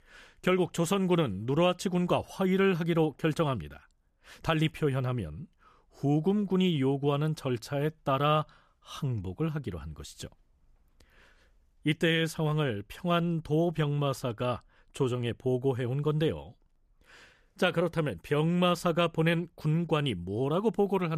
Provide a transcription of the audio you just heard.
결국 조선군은 누르와치 군과 화의를 하기로 결정합니다. 달리 표현하면 후금군이 요구하는 절차에 따라 항복을 하기로 한 것이죠. 이때의 상황을 평안도 병마사가 조정에 보고해온 건데요. 자 그렇다면 병마사가 보낸 군관이 뭐라고 보고를